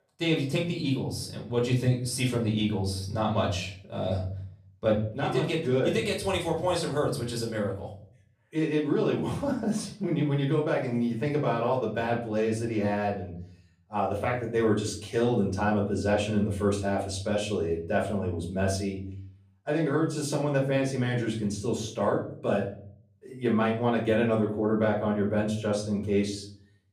Dave, you take the Eagles. What do you think? see from the Eagles? Not much. Uh, but not you much did get, good. You did get 24 points from Hertz, which is a miracle. It, it really was. When you when you go back and you think about all the bad plays that he had and uh, the fact that they were just killed in time of possession in the first half, especially, it definitely was messy. I think Hertz is someone that fantasy managers can still start, but you might want to get another quarterback on your bench just in case